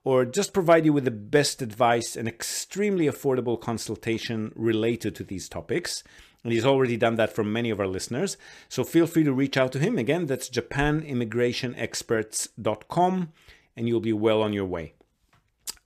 or just provide you with the best advice and extremely affordable consultation related to these topics. And he's already done that for many of our listeners. So feel free to reach out to him again. That's japanimmigrationexperts.com and you'll be well on your way.